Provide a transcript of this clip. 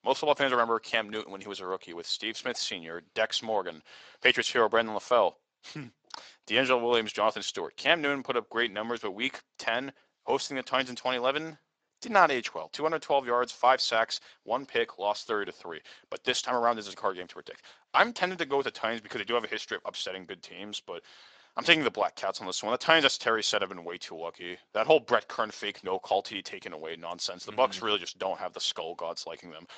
Most football fans remember Cam Newton when he was a rookie with Steve Smith Sr. Dex Morgan. Patriots Hero Brandon LaFell. D'Angelo Williams, Jonathan Stewart. Cam Newton put up great numbers, but week ten, hosting the Titans in twenty eleven, did not age well. Two hundred and twelve yards, five sacks, one pick, lost thirty to three. But this time around this is a card game to predict. I'm tending to go with the Titans because they do have a history of upsetting good teams, but I'm taking the Black Cats on this one. The Titans, as Terry said, have been way too lucky. That whole Brett Kern fake no call TD taken away nonsense. The mm-hmm. Bucks really just don't have the skull gods liking them.